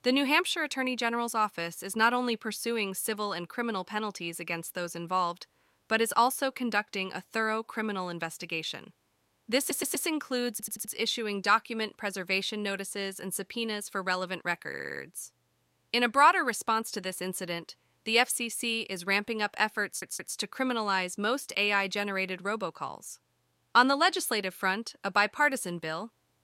the New Hampshire Attorney General's Office is not only pursuing civil and criminal penalties against those involved, but is also conducting a thorough criminal investigation. This includes issuing document preservation notices and subpoenas for relevant records. In a broader response to this incident, the FCC is ramping up efforts to criminalize most AI generated robocalls. On the legislative front, a bipartisan bill,